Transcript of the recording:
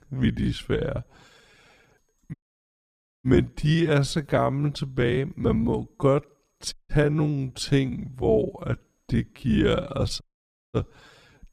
svære. Men de er så gamle tilbage, man må godt tage nogle ting, hvor at det giver, altså,